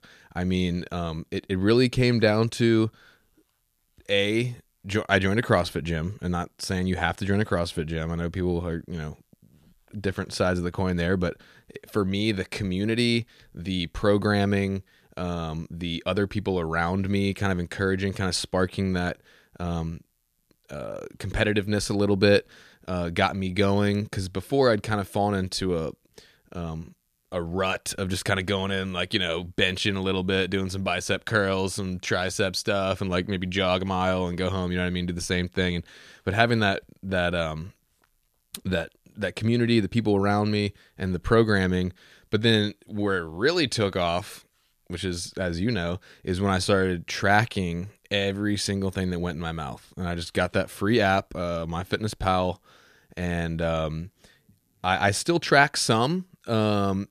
i mean um, it, it really came down to a Jo- I joined a CrossFit gym, and not saying you have to join a CrossFit gym. I know people are, you know, different sides of the coin there, but for me, the community, the programming, um, the other people around me, kind of encouraging, kind of sparking that um, uh, competitiveness a little bit, uh, got me going. Because before, I'd kind of fallen into a. Um, a rut of just kind of going in like, you know, benching a little bit, doing some bicep curls, some tricep stuff and like maybe jog a mile and go home, you know what I mean, do the same thing. And but having that that um that that community, the people around me and the programming. But then where it really took off, which is as you know, is when I started tracking every single thing that went in my mouth. And I just got that free app, uh my fitness pal. And um I, I still track some um,